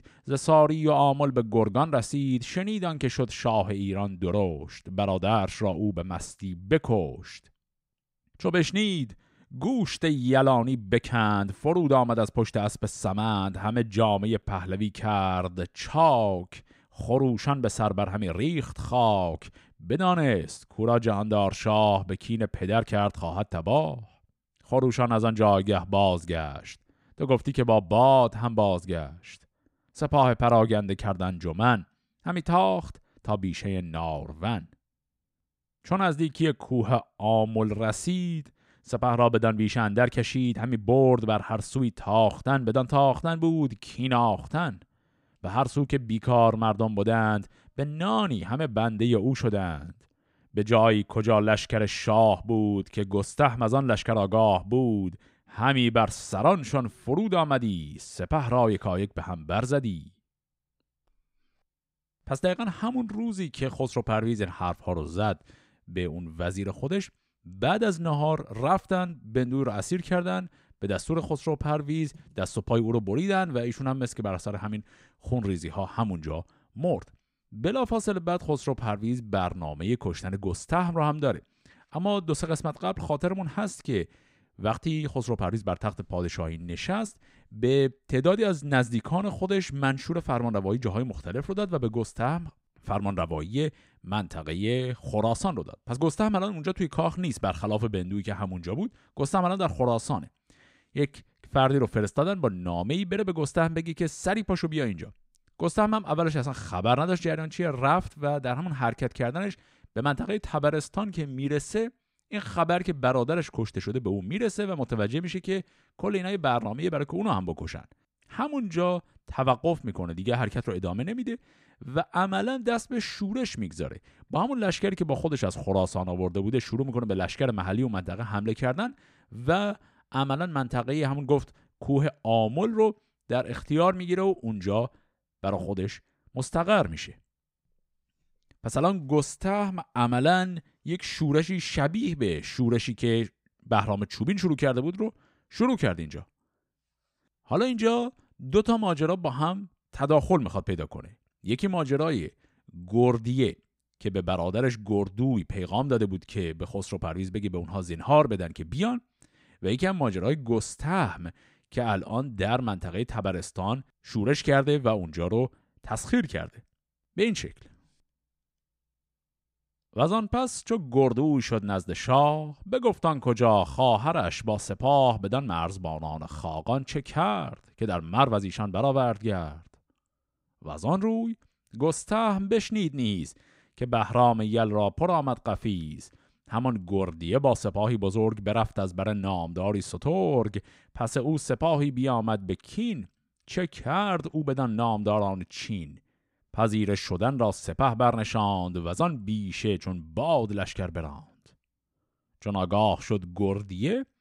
زساری و آمل به گرگان رسید شنیدان که شد شاه ایران درشت برادرش را او به مستی بکشت چو بشنید گوشت یلانی بکند فرود آمد از پشت اسب سمند همه جامعه پهلوی کرد چاک خروشان به سر برهمی ریخت خاک بدانست کورا جهاندار شاه به کین پدر کرد خواهد تباه خروشان از آن جایگه بازگشت تو گفتی که با باد هم بازگشت سپاه پراگنده کردن جمن همی تاخت تا بیشه نارون چون از دیکی کوه آمل رسید سپه را بدان بیشه اندر کشید همی برد بر هر سوی تاختن بدان تاختن بود کی ناختن؟ و هر سو که بیکار مردم بودند به نانی همه بنده او شدند به جایی کجا لشکر شاه بود که گستهم از آن لشکر آگاه بود همی بر سرانشان فرود آمدی سپه را یکا به هم برزدی پس دقیقا همون روزی که خسرو پرویز این حرف ها رو زد به اون وزیر خودش بعد از نهار رفتن بندور رو اسیر کردن به دستور خسرو پرویز دست و پای او رو بریدن و ایشون هم مثل که بر اثر همین خون ریزی ها همونجا مرد بلا فاصل بعد خسرو پرویز برنامه ی کشتن گستهم هم رو هم داره اما دو سه قسمت قبل خاطرمون هست که وقتی خسرو پرویز بر تخت پادشاهی نشست به تعدادی از نزدیکان خودش منشور فرمانروایی جاهای مختلف رو داد و به گستهم فرمان روایی منطقه خراسان رو داد پس گستهم الان اونجا توی کاخ نیست برخلاف بندوی که همونجا بود گستهم الان در خراسانه یک فردی رو فرستادن با نامه‌ای بره به گستهم بگی که سری پاشو بیا اینجا گستم هم اولش اصلا خبر نداشت جریان چیه رفت و در همون حرکت کردنش به منطقه تبرستان که میرسه این خبر که برادرش کشته شده به او میرسه و متوجه میشه که کل اینای برنامه برای که اونو هم بکشن همونجا توقف میکنه دیگه حرکت رو ادامه نمیده و عملا دست به شورش میگذاره با همون لشکری که با خودش از خراسان آورده بوده شروع میکنه به لشکر محلی و منطقه حمله کردن و عملا منطقه همون گفت کوه آمل رو در اختیار میگیره و اونجا برای خودش مستقر میشه پس الان گستهم عملا یک شورشی شبیه به شورشی که بهرام چوبین شروع کرده بود رو شروع کرد اینجا حالا اینجا دو تا ماجرا با هم تداخل میخواد پیدا کنه یکی ماجرای گردیه که به برادرش گردوی پیغام داده بود که به خسرو پرویز بگی به اونها زینهار بدن که بیان و یکی هم ماجرای گستهم که الان در منطقه تبرستان شورش کرده و اونجا رو تسخیر کرده به این شکل و از آن پس چو گردو شد نزد شاه بگفتان کجا خواهرش با سپاه بدن مرز بانان خاقان چه کرد که در مرو از ایشان برآورد گرد و از آن روی گسته بشنید نیز که بهرام یل را پر آمد قفیز همان گردیه با سپاهی بزرگ برفت از بر نامداری سترگ پس او سپاهی بیامد به کین چه کرد او بدن نامداران چین پذیرش شدن را سپه برنشاند و آن بیشه چون باد لشکر براند چون آگاه شد گردیه